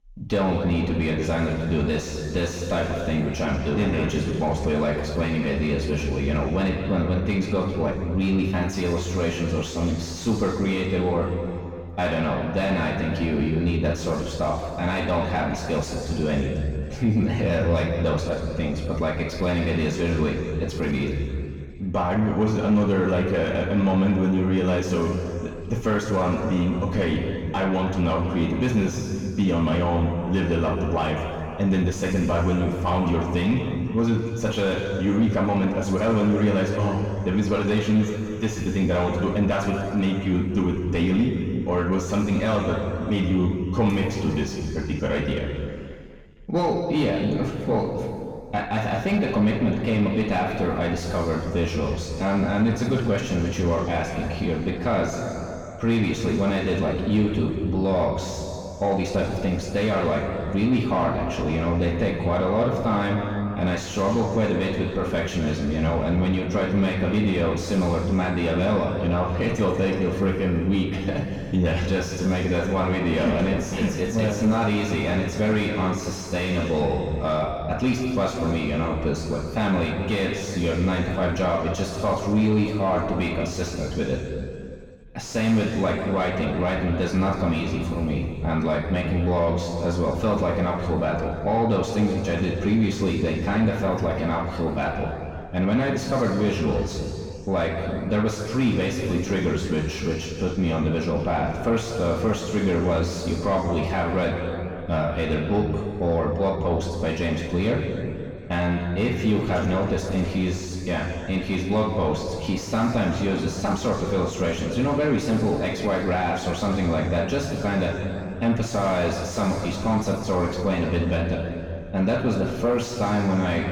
don't need to be a designer to do this, this type of thing, which I'm doing, mm-hmm. which is mostly like explaining ideas visually, you know, when it when when things go through, like really fancy illustrations, or something super creative, or I don't know, then I think you you need that sort of stuff. And I don't have the skill set to do any, d- like those type of things. But like explaining ideas visually, it's pretty easy. Bag was another like a, a moment when you realize so th- the first one being okay. I want to now create a business, be on my own, live the laptop life. And then the second bug, when you found your thing, was it such a eureka moment as well when you realized, oh, the visualizations, this is the thing that I want to do. And that's what made you do it daily. Or it was something else that made you commit to this particular idea? Well, yeah. Well, I, I think the commitment came a bit after I discovered visuals. And, and it's a good question which you are asking here because previously when I did like YouTube, blogs, all these type of things, they are like really hard actually, you know, they take quite a lot of time and I struggle quite a bit with perfectionism, you know. And when you try to make a video similar to Matt Diavella, you know, it will take you a freaking week. yeah. Just to make that one video. And it's it's it's it's, yeah. it's not easy and it's very unsustainable. Uh, at least it was for me, you know, because like family, kids, your nine to five job, it just felt really hard to be consistent with it same with like writing writing does not come easy for me and like making blogs as well felt like an uphill battle all those things which i did previously they kind of felt like an uphill battle and when i discovered visuals like there was three basically triggers which which put me on the visual path first uh, first trigger was you probably have read uh, either book or blog posts by james clear And if you have noticed in his yeah, in his blog posts, he sometimes uses some sort of illustrations, you know, very simple XY graphs or something like that, just to kinda emphasize some of his concepts or explain a bit better. And that was the first time when I